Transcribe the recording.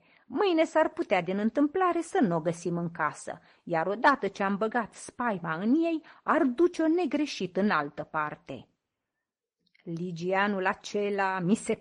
Mâine s-ar putea din întâmplare să nu o găsim în casă, iar odată ce am băgat spaima în ei, ar duce-o negreșit în altă parte. Ligianul acela mi se